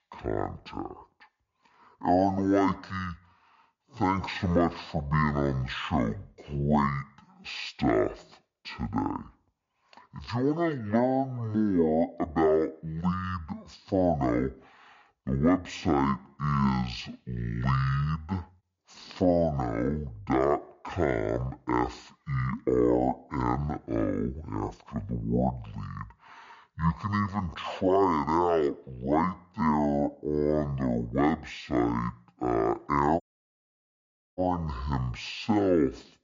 contact aaron weike thanks so much for being on the show great stuff today if you want to learn more about Leadferno, the website is leadferno.com, F E R N O after the word lead. You can even try it out right there on their website. Uh, Aaron himself